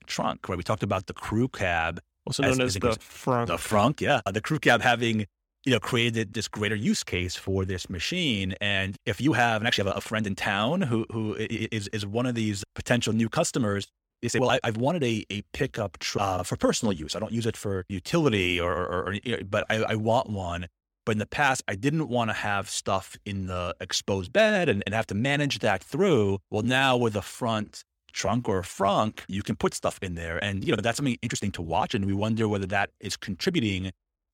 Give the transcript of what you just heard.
trunk right we talked about the crew cab also known as, as, as the front, yeah, uh, the crew cab having you know created this greater use case for this machine. And if you have and actually have a, a friend in town who who is is one of these potential new customers, they say, well, I have wanted a, a pickup truck uh, for personal use. I don't use it for utility or or, or you know, but I, I want one. But in the past, I didn't want to have stuff in the exposed bed and and have to manage that through. Well, now with a front. Trunk or frunk, you can put stuff in there, and you know that's something interesting to watch. And we wonder whether that is contributing